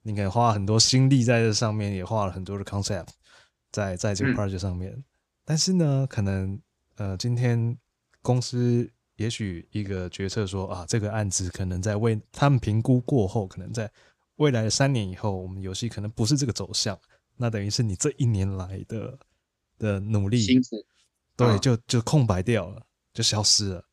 你可能花了很多心力在这上面，也花了很多的 concept。在在这个 project 上面，嗯、但是呢，可能呃，今天公司也许一个决策说啊，这个案子可能在未他们评估过后，可能在未来的三年以后，我们游戏可能不是这个走向，那等于是你这一年来的的努力，啊、对，就就空白掉了，就消失了